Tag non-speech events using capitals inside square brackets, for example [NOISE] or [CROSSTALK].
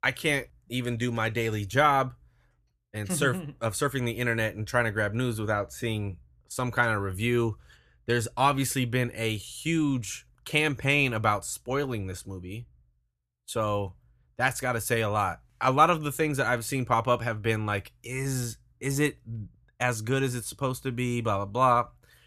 i can't even do my daily job and surf [LAUGHS] of surfing the internet and trying to grab news without seeing some kind of review there's obviously been a huge campaign about spoiling this movie so that's gotta say a lot a lot of the things that i've seen pop up have been like is is it as good as it's supposed to be blah blah blah